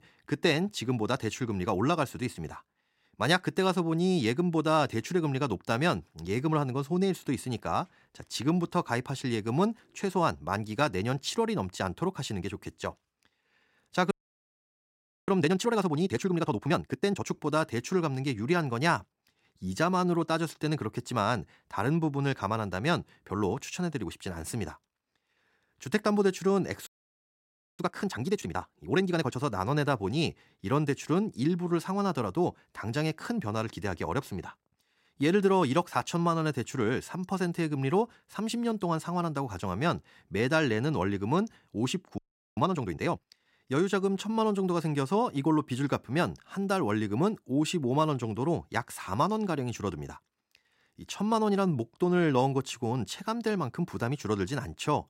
그땐 지금보다 대출금리가 올라갈 수도 있습니다. 만약 그때 가서 보니 예금보다 대출의 금리가 높다면 예금을 하는 건 손해일 수도 있으니까 자 지금부터 가입하실 예금은 최소한 만기가 내년 7월이 넘지 않도록 하시는 게 좋겠죠. 자, 그럼 내년 7월에 가서 보니 대출 금리가 더 높으면 그땐 저축보다 대출을 갚는 게 유리한 거냐? 이자만으로 따졌을 때는 그렇겠지만 다른 부분을 감안한다면 별로 추천해드리고 싶진 않습니다. 주택담보대출은 액수가 큰 장기대출입니다. 오랜 기간에 걸쳐서 나눠내다 보니 이런 대출은 일부를 상환하더라도 당장의 큰 변화를 기대하기 어렵습니다. 예를 들어 1억 4천만 원의 대출을 3%의 금리로 30년 동안 상환한다고 가정하면 매달 내는 원리금은 59만 원 정도인데요. 여유자금 1000만원 정도가 생겨서 이걸로 빚을 갚으면 한달 원리금은 55만원 정도로 약 4만원가량이 줄어듭니다. 1000만원이란 목돈을 넣은 것치곤 체감될 만큼 부담이 줄어들진 않죠.